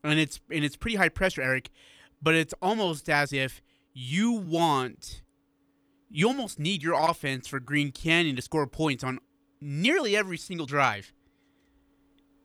and it's and it's pretty high pressure eric but it's almost as if you want you almost need your offense for green canyon to score points on nearly every single drive